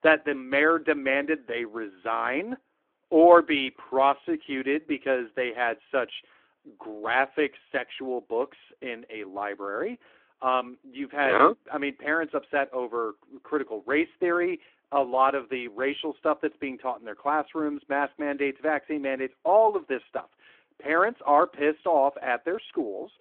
that the mayor demanded they resign or be prosecuted because they had such graphic sexual books in a library um you've had yeah. I mean parents upset over critical race theory a lot of the racial stuff that's being taught in their classrooms, mask mandates, vaccine mandates, all of this stuff. Parents are pissed off at their schools